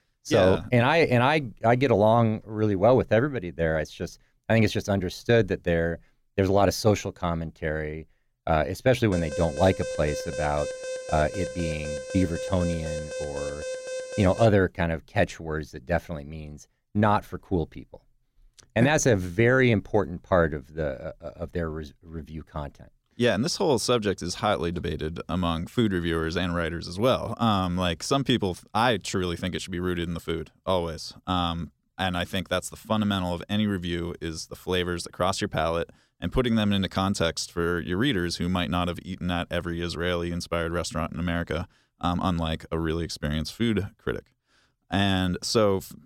So, yeah. and, I, and I I get along really well with everybody there. It's just. I think it's just understood that there, there's a lot of social commentary, uh, especially when they don't like a place about uh, it being Beavertonian or, you know, other kind of catchwords that definitely means not for cool people, and that's a very important part of the uh, of their re- review content. Yeah, and this whole subject is hotly debated among food reviewers and writers as well. Um, like some people, I truly think it should be rooted in the food always. Um, and I think that's the fundamental of any review: is the flavors that cross your palate and putting them into context for your readers who might not have eaten at every Israeli-inspired restaurant in America, um, unlike a really experienced food critic. And so,